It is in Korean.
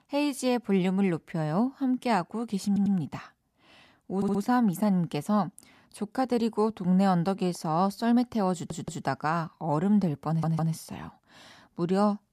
헤이지의 볼륨을 높여요. 함께하고 계십니다. 5삼 이사님께서 조카들리고 동네 언덕에서 썰매 태워주다가 얼음 될 뻔했어요. 무려